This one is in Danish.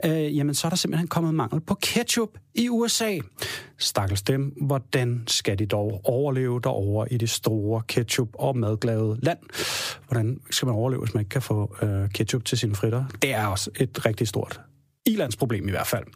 Øh, jamen så er der simpelthen kommet mangel på ketchup i USA. Stakkels dem, hvordan skal de dog overleve derovre i det store ketchup- og madglade land? Hvordan skal man overleve, hvis man ikke kan få øh, ketchup til sine fritter? Det er også et rigtig stort ilandsproblem i hvert fald.